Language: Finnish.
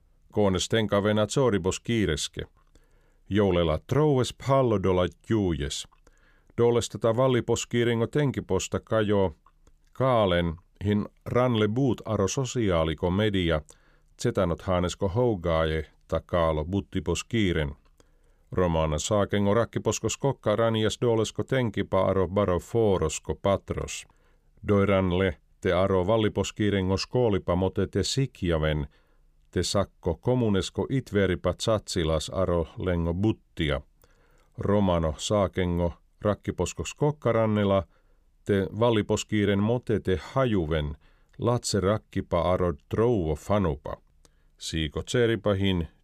koones tenkavena zoriboskiireske, joulela troues pallodola juujes. Dolesta valliposkiiringo enkiposta Kajoo, kaalen hin ranle boot aro sosiaaliko media zetanot hanesko hougaaje takaalo buttipos kiiren Romana saakengo rakkiposkos kokka dolesko tenkipa aro baro forosko patros Doiranle te aro vallipos kiirengo te, te sikjaven te sakko komunesko itveripa tzatsilas aro lengo buttia romano saakengo rakkiposkos kokkarannela te valliposkiiren motete hajuven latse rakkipa arod trouvo fanupa. Siiko tseripahin